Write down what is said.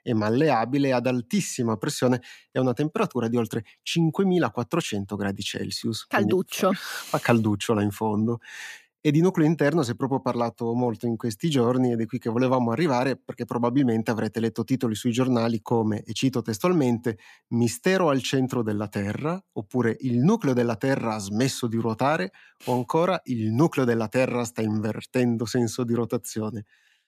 e malleabile ad altissima pressione e a una temperatura di oltre 5.400 gradi Celsius. Calduccio. Ma Calduccio, là, in fondo. E di nucleo interno si è proprio parlato molto in questi giorni, ed è qui che volevamo arrivare perché probabilmente avrete letto titoli sui giornali, come, e cito testualmente: Mistero al centro della Terra? Oppure Il nucleo della Terra ha smesso di ruotare? O ancora Il nucleo della Terra sta invertendo senso di rotazione?